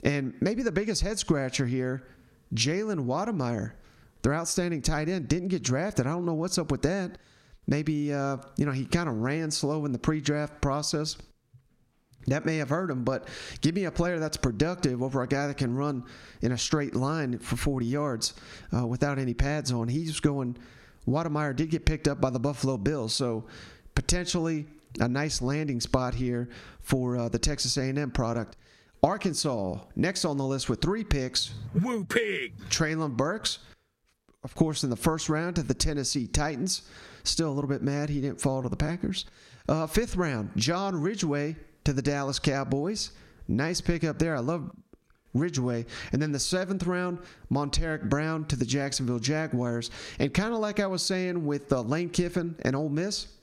And maybe the biggest head scratcher here, Jalen Watemeyer, their outstanding tight end, didn't get drafted. I don't know what's up with that. Maybe, uh, you know, he kind of ran slow in the pre draft process. That may have hurt him, but give me a player that's productive over a guy that can run in a straight line for 40 yards uh, without any pads on. He's just going. Wademyer did get picked up by the Buffalo Bills, so potentially a nice landing spot here for uh, the Texas A&M product. Arkansas next on the list with three picks. Woo pig. Traylon Burks, of course, in the first round to the Tennessee Titans. Still a little bit mad he didn't fall to the Packers. Uh, fifth round, John Ridgeway. To the Dallas Cowboys, nice pick up there. I love Ridgeway, and then the seventh round, Monteric Brown to the Jacksonville Jaguars, and kind of like I was saying with uh, Lane Kiffin and Ole Miss.